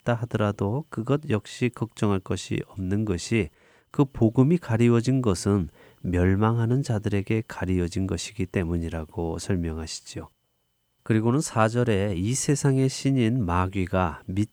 하더라도 그것 역시 걱정할 것이 없는 것이 그 복음이 가리워진 것은 멸망하는 자들에게 가리워진 것이기 때문이라고 설명하시지요. 그리고는 사절에 이 세상의 신인 마귀가